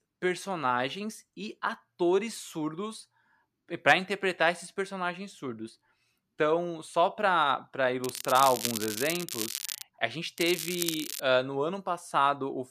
personagens e atores surdos para interpretar esses personagens surdos. Então, só para ilustrar alguns exemplos, a gente teve uh, no ano passado o